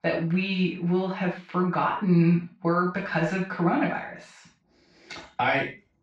that we will have forgotten were because of coronavirus. I